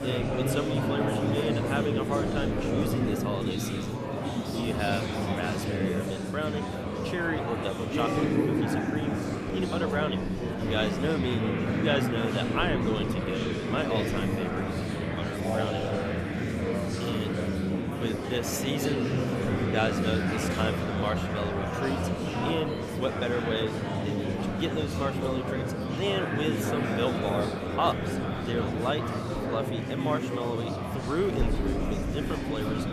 And with so many flavors you may end up having a hard time choosing this holiday season. Will you have raspberry or mint brownie, cherry or double chocolate cookies and cream, or peanut butter brownie? You guys know me, you guys know that I am going to go with my all-time favorite peanut butter brownie. And with this season, you guys know it's time for the marshmallowy treats, and what better way than to get those marshmallow treats than with some Bilt Bar Puffs? They're light, fluffy, and marshmallowy through and through with different flavors,